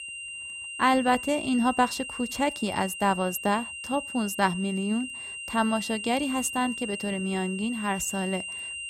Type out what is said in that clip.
البته اینها بخش کوچکی از دوازده تا 15 میلیون تماشاگری هستند که به طور میانگین هر ساله